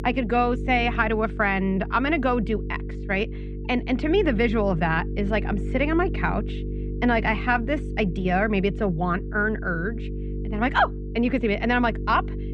i could go say hi to a friend i'm gonna go do x right and and to me the visual of that is like i'm sitting on my couch and like i have this idea or maybe it's a want earn urge and then i'm like oh and you can see me and then i'm like up